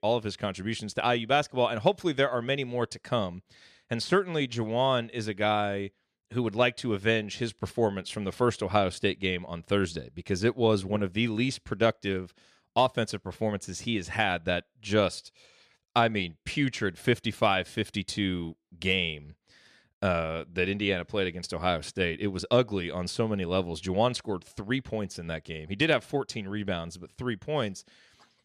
all of his contributions to i u basketball and hopefully there are many more to come and Certainly, Jawan is a guy who would like to avenge his performance from the first Ohio State game on Thursday because it was one of the least productive offensive performances he has had that just i mean putrid 55-52 game. Uh, that Indiana played against Ohio State. It was ugly on so many levels. Juwan scored three points in that game. He did have 14 rebounds, but three points.